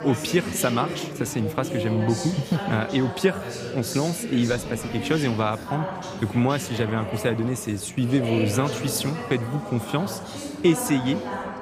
au pire ça marche ça c'est une phrase que j'aime beaucoup euh, et au pire on se lance et il va se passer quelque chose et on va apprendre donc moi si j'avais un conseil à donner c'est suivez vos intuitions faites-vous confiance essayez